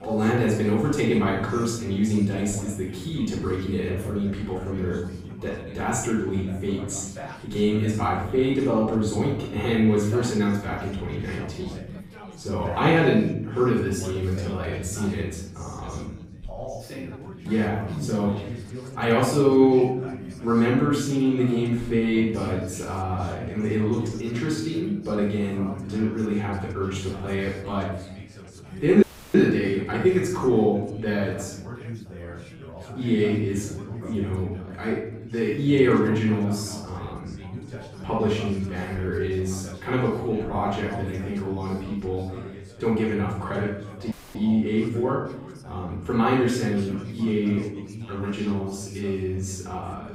The land has been overtaken by a curse, and using dice is the key to breaking it and freeing people from their d- dastardly fates. The game is by Fae developer Zoink and was first announced back in 2019. So I hadn't heard of this game until I had seen it. Um, Same. Yeah. So I also remember seeing the game Fae, but uh, it looked interesting, but again, didn't really have the urge to play it. But the end of the day, i think it's cool that ea is, you know, I the ea originals um, publishing banner is kind of a cool project that i think a lot of people don't give enough credit to ea for. Um, from my understanding, ea originals is, uh,